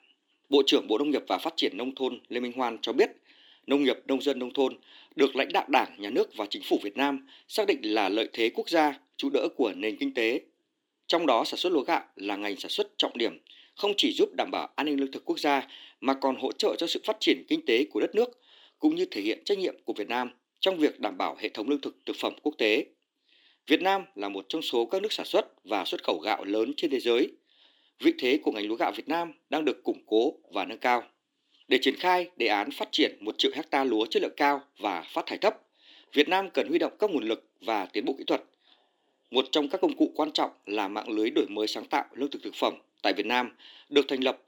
Bộ trưởng Bộ Nông nghiệp và Phát triển nông thôn Lê Minh Hoan cho biết, nông nghiệp, nông dân nông thôn được lãnh đạo Đảng, nhà nước và chính phủ Việt Nam xác định là lợi thế quốc gia, trụ đỡ của nền kinh tế. Trong đó, sản xuất lúa gạo là ngành sản xuất trọng điểm, không chỉ giúp đảm bảo an ninh lương thực quốc gia mà còn hỗ trợ cho sự phát triển kinh tế của đất nước, cũng như thể hiện trách nhiệm của Việt Nam trong việc đảm bảo hệ thống lương thực thực phẩm quốc tế. Việt Nam là một trong số các nước sản xuất và xuất khẩu gạo lớn trên thế giới. Vị thế của ngành lúa gạo Việt Nam đang được củng cố và nâng cao. Để triển khai đề án phát triển 1 triệu hecta lúa chất lượng cao và phát thải thấp, Việt Nam cần huy động các nguồn lực và tiến bộ kỹ thuật. Một trong các công cụ quan trọng là mạng lưới đổi mới sáng tạo lương thực thực phẩm tại Việt Nam được thành lập